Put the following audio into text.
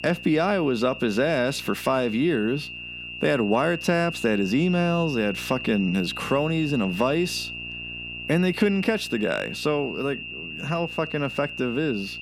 FBI was up his ass for five years. They had wiretaps, they had his emails, they had fucking his cronies in a vice, and they couldn't catch the guy. So, like, how fucking effective is?